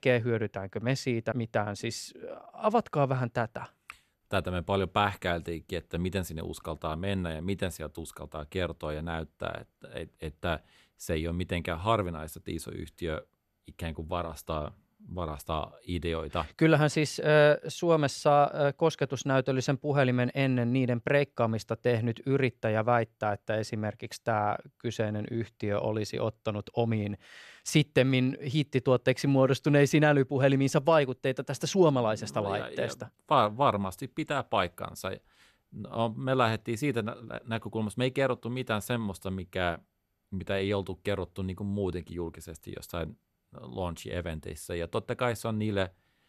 hyödytäänkö me siitä mitään. Siis avatkaa vähän tätä. Tätä me paljon pähkäiltiikin, että miten sinne uskaltaa mennä ja miten sieltä uskaltaa kertoa ja näyttää, että, että se ei ole mitenkään harvinaista, että iso yhtiö ikään kuin varastaa varastaa ideoita. Kyllähän siis Suomessa kosketusnäytöllisen puhelimen ennen niiden preikkaamista tehnyt yrittäjä väittää, että esimerkiksi tämä kyseinen yhtiö olisi ottanut omiin sittemmin hittituotteeksi muodostuneisiin älypuhelimiinsa vaikutteita tästä suomalaisesta laitteesta. Ja, ja var, varmasti pitää paikkansa. Me lähdettiin siitä näkökulmasta, me ei kerrottu mitään semmoista, mikä, mitä ei oltu kerrottu niin muutenkin julkisesti jostain launch-eventissä, ja totta kai se on niille